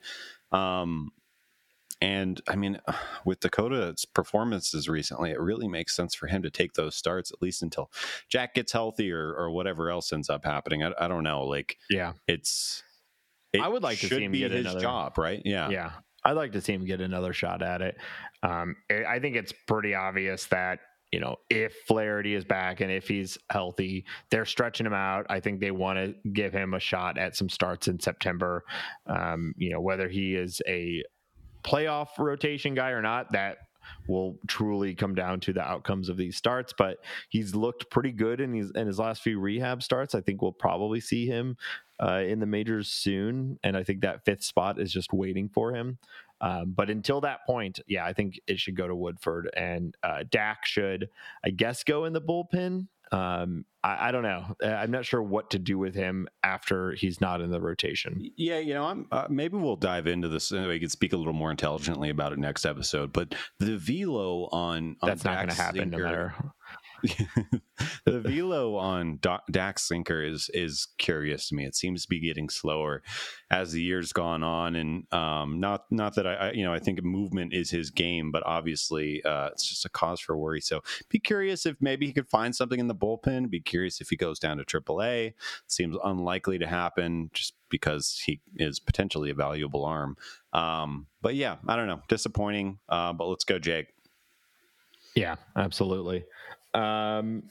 Um, and I mean, with Dakota's performances recently, it really makes sense for him to take those starts, at least until Jack gets healthy or, or whatever else ends up happening. I, I don't know. Like, yeah, it's. It I would like to see be him get his another, job, right? Yeah. Yeah. I'd like to see him get another shot at it. Um, I think it's pretty obvious that. You know, if Flaherty is back and if he's healthy, they're stretching him out. I think they want to give him a shot at some starts in September. Um, you know, whether he is a playoff rotation guy or not, that will truly come down to the outcomes of these starts. But he's looked pretty good in his, in his last few rehab starts. I think we'll probably see him uh, in the majors soon. And I think that fifth spot is just waiting for him. Um, but until that point, yeah, I think it should go to Woodford and uh, Dak should, I guess, go in the bullpen. Um, I, I don't know. I, I'm not sure what to do with him after he's not in the rotation. Yeah, you know, I'm, uh, maybe we'll dive into this. Uh, we could speak a little more intelligently about it next episode. But the velo on, on that's on not going to happen there. No the velo on do- Dak Sinker is is curious to me. It seems to be getting slower. As the years gone on, and um, not not that I, I you know I think movement is his game, but obviously uh, it's just a cause for worry. So be curious if maybe he could find something in the bullpen. Be curious if he goes down to triple a Seems unlikely to happen just because he is potentially a valuable arm. Um, but yeah, I don't know. Disappointing, uh, but let's go, Jake. Yeah, absolutely. Um,